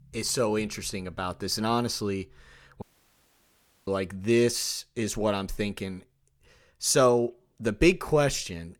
is so interesting about this and honestly when you like this is what i'm thinking so the big question,